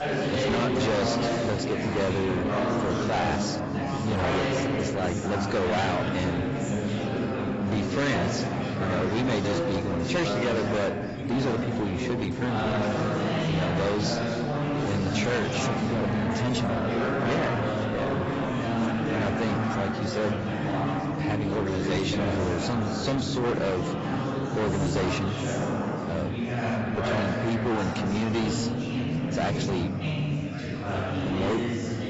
it's not just let's get together for a class. You yeah. know, let's, it's like, let's go out and be friends. You know, we may just be going to church together, but these are the people you should be friends with. You know, those in the church. It's like you got to be intentional with it. Yeah, yeah. Mm. And I think, like you said, having organizations or some, some sort of organization uh, mm. between people and communities to actually uh, promote